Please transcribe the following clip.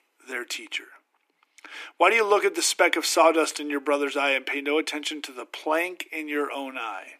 their teacher. Why do you look at the speck of sawdust in your brother's eye and pay no attention to the plank in your own eye?